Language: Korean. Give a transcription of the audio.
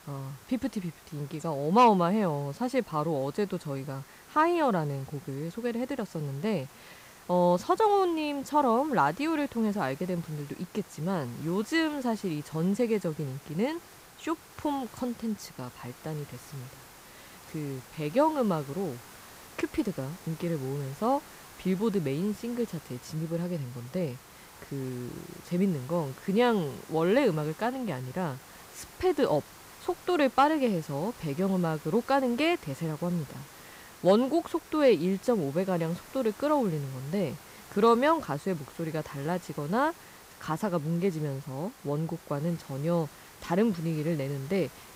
피프티 어, 피프티 인기가 어마어마해요. 사실 바로 어제도 저희가 하이어라는 곡을 소개를 해드렸었는데. 어, 서정호님처럼 라디오를 통해서 알게 된 분들도 있겠지만 요즘 사실 이전 세계적인 인기는 쇼폼 컨텐츠가 발단이 됐습니다. 그 배경 음악으로 큐피드가 인기를 모으면서 빌보드 메인 싱글 차트에 진입을 하게 된 건데 그 재밌는 건 그냥 원래 음악을 까는 게 아니라 스페드업 속도를 빠르게 해서 배경 음악으로 까는 게 대세라고 합니다. 원곡 속도의 1.5배가량 속도를 끌어올리는 건데, 그러면 가수의 목소리가 달라지거나, 가사가 뭉개지면서, 원곡과는 전혀 다른 분위기를 내는데,